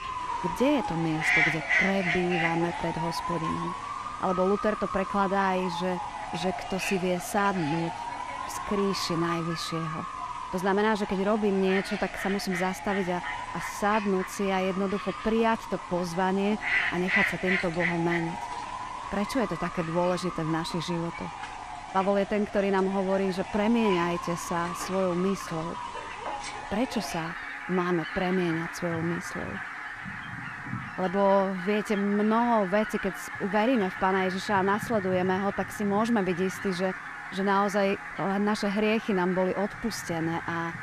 Kde je to miesto, kde prebývame pred Hospodinom? Alebo Luther to prekladá aj, že, že kto si vie sadnúť v skríši Najvyššieho. To znamená, že keď robím niečo, tak sa musím zastaviť a, a sadnúť si a jednoducho prijať to pozvanie a nechať sa týmto Bohom meniť. Prečo je to také dôležité v našich životoch? Pavol je ten, ktorý nám hovorí, že premieňajte sa svojou myslou. Prečo sa máme premieňať svojou myslou? Lebo viete, mnoho vecí, keď uveríme v Pána Ježiša a nasledujeme Ho, tak si môžeme byť istí, že, že, naozaj naše hriechy nám boli odpustené a,